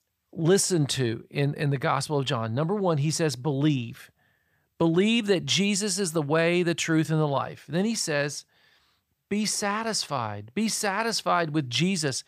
listen to in, in the gospel of John. Number one, he says, believe. Believe that Jesus is the way, the truth, and the life. And then he says, be satisfied. Be satisfied with Jesus,